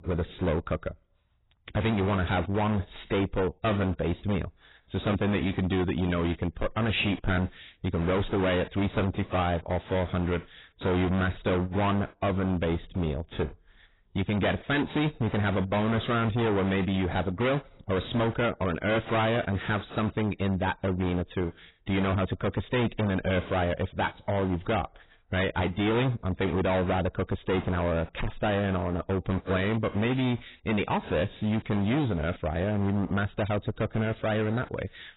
with a slow cooker. I think you want to have one staple oven-based meal so something that you can do that you know you can put on a sheet pan you can roast away at 375 or 400 so you master one oven based meal too you can get fancy you can have a bonus round here where maybe you have a grill or a smoker or an air fryer and have something in that arena too do you know how to cook a steak in an air fryer if that's all you've got Right. Ideally, I'm think we'd all rather cook a steak in our cast iron or on an open flame. But maybe in the office you can use an air fryer and you master how to cook an air fryer in that way.